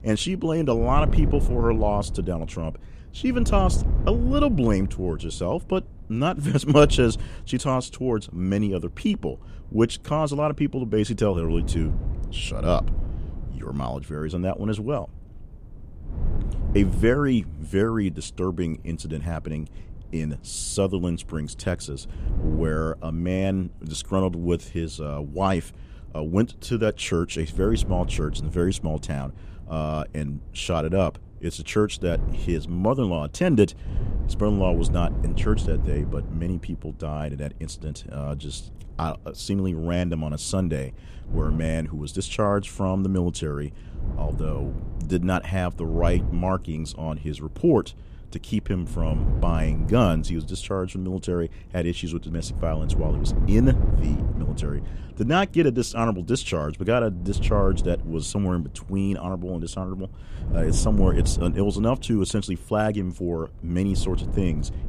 and she blamed a lot of people for her loss to Donald Trump. She even tossed a little blame towards herself, but not as much as she tossed towards many other people, which caused a lot of people to basically tell Hillary to shut up. Your mileage varies on that one as well. A very, very disturbing incident happening in Sutherland Springs, Texas, where a man disgruntled with his uh, wife uh, went to that church, a very small church in a very small town, uh, and shot it up. It's a church that his mother in law attended. His brother in law was not in church that day, but many people died in that incident, uh, just uh, seemingly random on a Sunday, where a man who was discharged from the military, although did not have the right markings on his report to keep him from buying guns. he was discharged from the military, had issues with domestic violence while he was in the military. did not get a dishonorable discharge, but got a discharge that was somewhere in between honorable and dishonorable. Uh, it's somewhere. It's, it was enough to essentially flag him for many sorts of things.